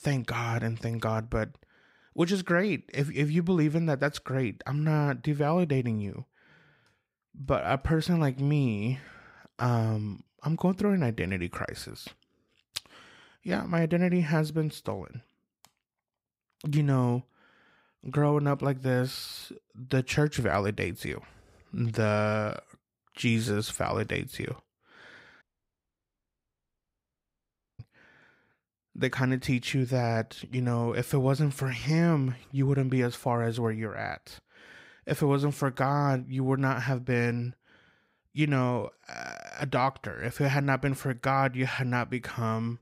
thank God, and thank God, but which is great. If, if you believe in that, that's great. I'm not devalidating you. but a person like me, um, I'm going through an identity crisis. Yeah, my identity has been stolen. You know, growing up like this, the church validates you. The Jesus validates you. nothing they kind of teach you that you know if it wasn't for him you wouldn't be as far as where you're at if it wasn't for god you would not have been you know a doctor if it had not been for god you had not become